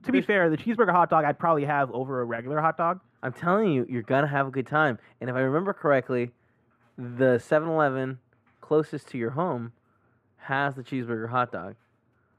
to be, be fair, f- the cheeseburger hot dog I'd probably have over a regular hot dog. I'm telling you, you're going to have a good time. And if I remember correctly, the 7-Eleven closest to your home has the cheeseburger hot dog.